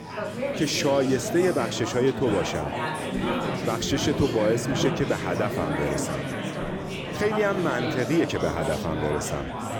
که شایسته بخشش های تو باشم بخشش تو باعث میشه که به هدفم برسم خیلی هم منطقیه که به هدفم برسم